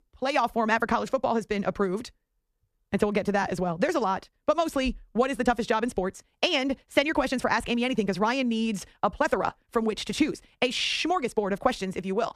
playoff format for college football has been approved. And so we'll get to that as well. There's a lot, but mostly what is the toughest job in sports? And send your questions for Ask Amy Anything because Ryan needs a plethora from which to choose. A smorgasbord of questions, if you will.